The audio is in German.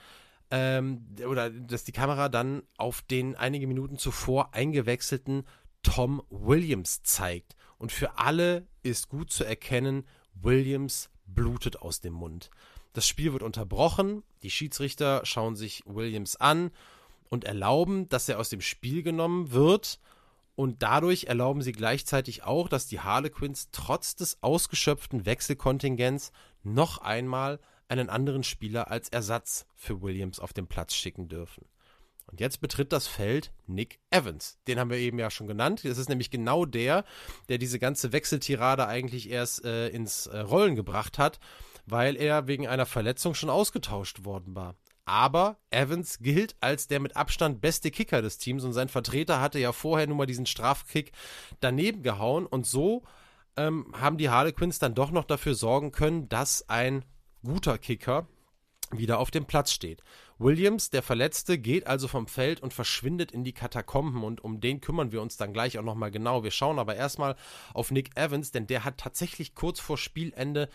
oder dass die Kamera dann auf den einige Minuten zuvor eingewechselten Tom Williams zeigt und für alle ist gut zu erkennen, Williams blutet aus dem Mund. Das Spiel wird unterbrochen, die Schiedsrichter schauen sich Williams an und erlauben, dass er aus dem Spiel genommen wird und dadurch erlauben sie gleichzeitig auch, dass die Harlequins trotz des ausgeschöpften Wechselkontingents noch einmal einen anderen Spieler als Ersatz für Williams auf den Platz schicken dürfen. Und jetzt betritt das Feld Nick Evans. Den haben wir eben ja schon genannt. Das ist nämlich genau der, der diese ganze Wechseltirade eigentlich erst äh, ins äh, Rollen gebracht hat, weil er wegen einer Verletzung schon ausgetauscht worden war. Aber Evans gilt als der mit Abstand beste Kicker des Teams. Und sein Vertreter hatte ja vorher nur mal diesen Strafkick daneben gehauen. Und so ähm, haben die Harlequins dann doch noch dafür sorgen können, dass ein guter Kicker. Wieder auf dem Platz steht. Williams, der Verletzte, geht also vom Feld und verschwindet in die Katakomben. Und um den kümmern wir uns dann gleich auch noch mal genau. Wir schauen aber erstmal auf Nick Evans, denn der hat tatsächlich kurz vor Spielende